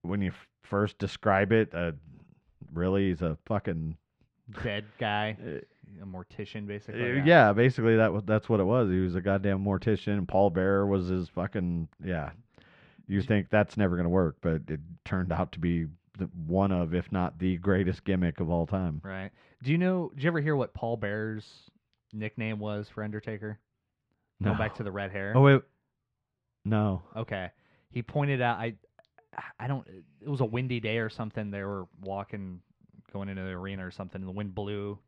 when you f- first describe it, uh, really, he's a fucking dead guy, uh, a mortician, basically. Uh, yeah. yeah, basically, that was, that's what it was. He was a goddamn mortician. and Paul Bearer was his fucking. Yeah. You yeah. think that's never going to work, but it turned out to be one of, if not the greatest gimmick of all time. Right. Do you know did you ever hear what Paul Bear's nickname was for Undertaker? No. Go back to the red hair. Oh wait. No. Okay. He pointed out I I don't it was a windy day or something. They were walking going into the arena or something and the wind blew